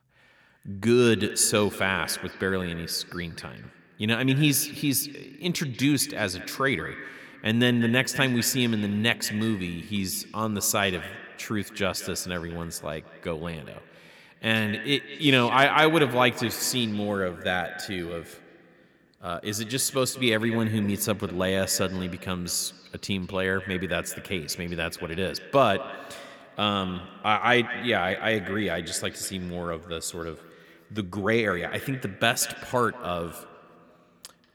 good so fast with barely any screen time you know, I mean he's he's introduced as a traitor. And then the next time we see him in the next movie, he's on the side of truth, justice, and everyone's like, go Lando. And it, you know, I, I would have liked to have seen more of that too. Of uh, is it just supposed to be everyone who meets up with Leia suddenly becomes a team player? Maybe that's the case. Maybe that's what it is. But um I, I yeah, I, I agree. I just like to see more of the sort of the gray area. I think the best part of